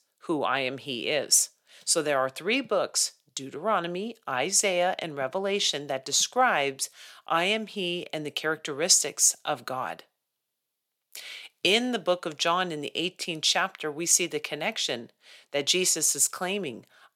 who I am he is. So there are 3 books Deuteronomy, Isaiah and Revelation that describes I am he and the characteristics of God. In the book of John in the 18th chapter we see the connection that Jesus is claiming